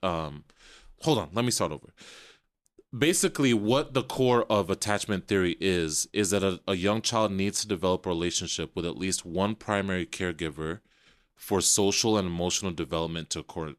Um, hold on, let me start over. Basically, what the core of attachment theory is is that a, a young child needs to develop a relationship with at least one primary caregiver for social and emotional development to occur,